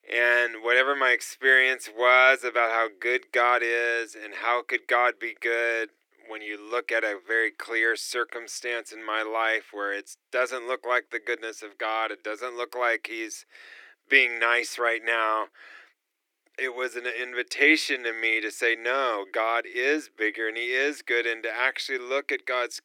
And whatever my experience was about how good God is and how could God be good. When you look at a very clear circumstance in my life where it doesn't look like the goodness of God, it doesn't look like He's being nice right now, it was an invitation to me to say, No, God is bigger and He is good, and to actually look at God's